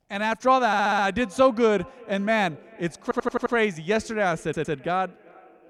And after all that, I did so good. And man, it's crazy. Yesterday I said, God.